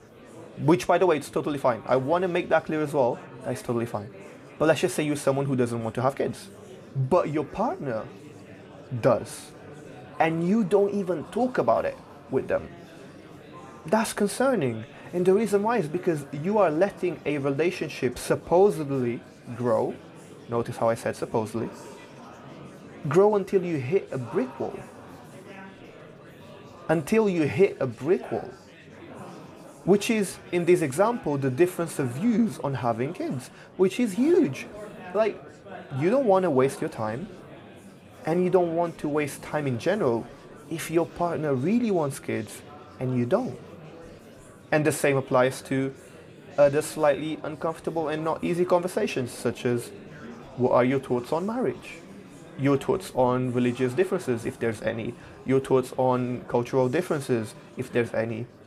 which by the way, it's totally fine. I want to make that clear as well. That's totally fine. But let's just say you're someone who doesn't want to have kids, but your partner does and you don't even talk about it with them. That's concerning. And the reason why is because you are letting a relationship supposedly grow. Notice how I said supposedly. Grow until you hit a brick wall. Until you hit a brick wall. Which is, in this example, the difference of views on having kids, which is huge. Like, you don't want to waste your time. And you don't want to waste time in general if your partner really wants kids and you don't. And the same applies to other uh, slightly uncomfortable and not easy conversations, such as what are your thoughts on marriage? Your thoughts on religious differences, if there's any. Your thoughts on cultural differences, if there's any.